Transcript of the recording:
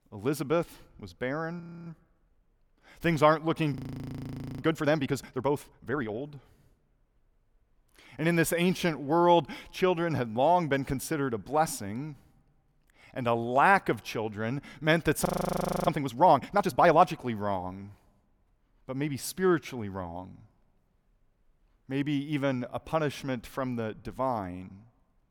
Elizabeth was barren. Things aren't looking good for them because they're both very old. And in this ancient world, children had long been considered a blessing. And a lack of children meant that something was wrong, not just biologically wrong, but maybe spiritually wrong. Maybe even a punishment from the divine.